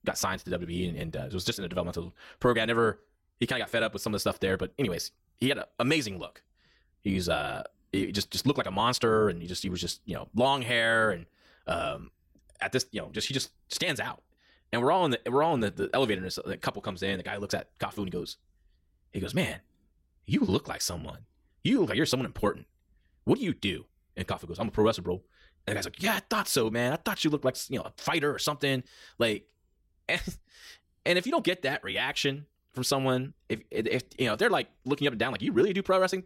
Got signed to the WWE, and, and uh, it was just in a developmental program. Never, he kind of got fed up with some of the stuff there. But, anyways, he had an amazing look. He's uh, he just just looked like a monster, and he just he was just you know long hair, and um, at this you know just he just stands out. And we're all in the we're all in the, the elevator, and the couple comes in. The guy looks at Kafu, and he goes, he goes, man. You look like someone. You look like you're someone important. What do you do? And Kafka goes, "I'm a pro wrestler, bro." And the guy's like, "Yeah, I thought so, man. I thought you looked like you know a fighter or something, like." And, and if you don't get that reaction from someone, if if you know if they're like looking you up and down, like you really do pro wrestling,